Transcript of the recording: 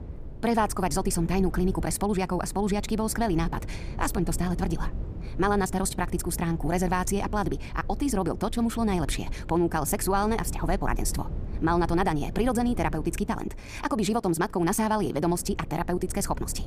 Prevádzkovať s Otisom tajnú kliniku pre spolužiakov a spolužiačky bol skvelý nápad. Aspoň to stále tvrdila. Mala na starosť praktickú stránku, rezervácie a platby a Otis robil to, čo mu šlo najlepšie. Ponúkal sexuálne a vzťahové poradenstvo. Mal na to nadanie prirodzený terapeutický talent. Ako by životom s matkou nasával jej vedomosti a terapeutické schopnosti.